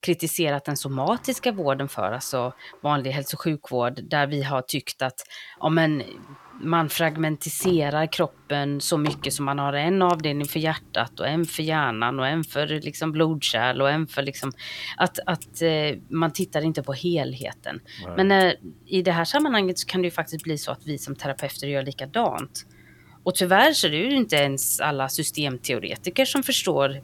kritiserat den somatiska vården för, alltså vanlig hälso och sjukvård där vi har tyckt att ja, men man fragmentiserar kroppen så mycket som man har en avdelning för hjärtat och en för hjärnan och en för liksom, blodkärl och en för... Liksom, att att eh, man tittar inte på helheten. Nej. Men eh, i det här sammanhanget så kan det ju faktiskt bli så att vi som terapeuter gör likadant. Och tyvärr så är det ju inte ens alla systemteoretiker som förstår